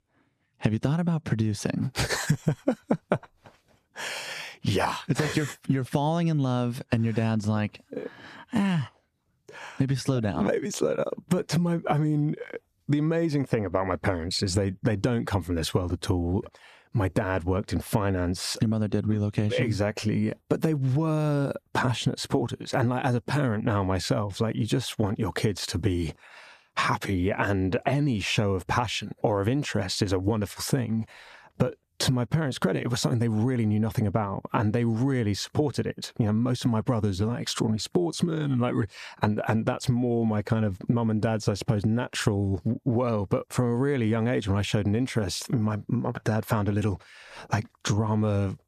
have you thought about producing yeah it's like you're you're falling in love and your dad's like yeah. Maybe slow down. Maybe slow down. But to my I mean, the amazing thing about my parents is they they don't come from this world at all. My dad worked in finance. Your mother did relocation. Exactly. But they were passionate supporters. And like as a parent now myself, like you just want your kids to be happy and any show of passion or of interest is a wonderful thing to my parents' credit it was something they really knew nothing about and they really supported it. you know most of my brothers are like extraordinary sportsmen and like re- and and that's more my kind of mum and dads i suppose natural world but from a really young age when i showed an interest my, my dad found a little like drama